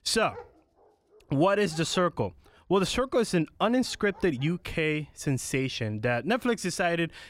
So, what is the circle? Well, the circle is an unscripted UK sensation that Netflix decided